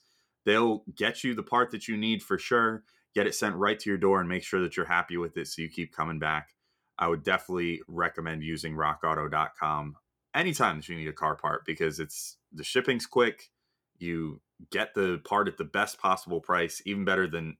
They'll get you the part that you need for sure get it sent right to your door and make sure that you're happy with it so you keep coming back i would definitely recommend using rockauto.com anytime that you need a car part because it's the shipping's quick you get the part at the best possible price even better than